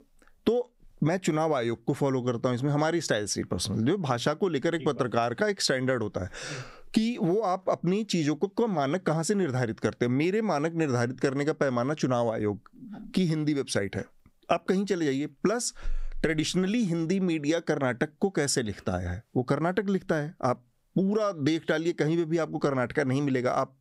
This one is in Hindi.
तो मैं चुनाव आयोग को फॉलो करता हूँ इसमें हमारी स्टाइल सीट पर्सनल जो भाषा को लेकर एक पत्रकार का एक स्टैंडर्ड होता है कि वो आप अपनी चीज़ों को कब मानक कहाँ से निर्धारित करते हैं मेरे मानक निर्धारित करने का पैमाना चुनाव आयोग की हिंदी वेबसाइट है आप कहीं चले जाइए plus traditionally Hindi media Karnataka को कैसे लिखता आया है वो कर्नाटक लिखता है आप पूरा देख डालिए कहीं पर भी, भी आपको कर्नाटका नहीं मिलेगा आप